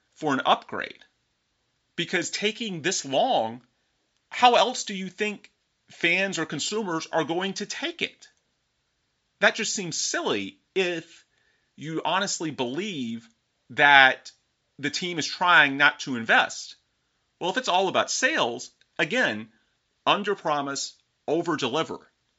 for an upgrade. Because taking this long, how else do you think fans or consumers are going to take it? That just seems silly if you honestly believe that the team is trying not to invest. Well, if it's all about sales, again, under promise, over deliver.